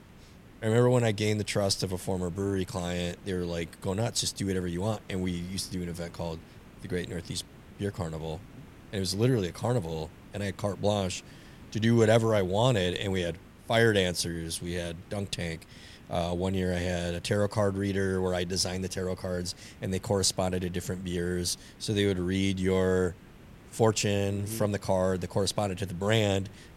I remember when I gained the trust of a former brewery client, they were like, go nuts, just do whatever you want. And we used to do an event called the Great Northeast Beer Carnival. Mm-hmm. And it was literally a carnival, and I had carte blanche. To do whatever I wanted, and we had fire dancers, we had dunk tank. Uh, one year, I had a tarot card reader where I designed the tarot cards, and they corresponded to different beers. So they would read your fortune mm-hmm. from the card that corresponded to the brand,